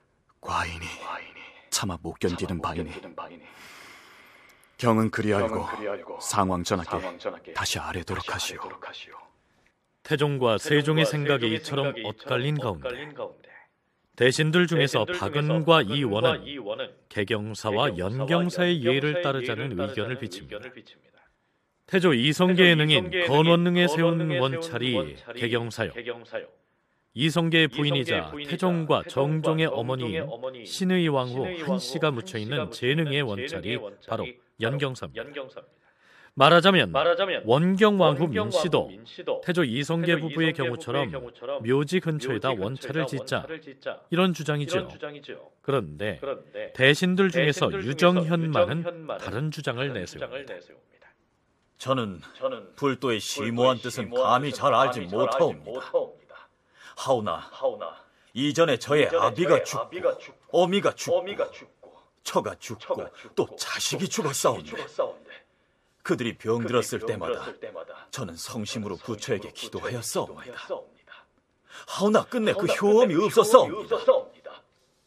과인이 차마 못 견디는 바이니, 경은 그리 알고 상황 전하게 다시 아래도록 하시오. 태종과 세종의 생각이 이처럼 엇갈린 가운데 대신들 중에서 박은과 이원은 개경사와 연경사의 예의를 따르자는 의견을 비칩니다. 태조 이성계의 능인 건원능에 세운 원찰이 개경사요. 이성계 의 부인이자 태종과 정종의 어머니인 신의왕후 한씨가 묻혀 있는 재능의 원찰이 바로. 연경사입니다. 말하자면 원경왕후 민씨도 태조 이성계 부부의 경우처럼 묘지 근처에다 원차를 짓자 이런 주장이지요. 그런데 대신들 중에서 유정현만은 다른 주장을 내세웁니다. 저는 불도의 심오한 뜻은 감히 잘 알지 못하옵니다. 하오나 이전에 저의 아비가 죽고 어미가 죽고. 처가 죽고 또 자식이 죽었사온데 그들이 병들었을 때마다 저는 성심으로 부처에게 기도하였사옵니다. 허나 끝내 그효험이 없었사옵니다.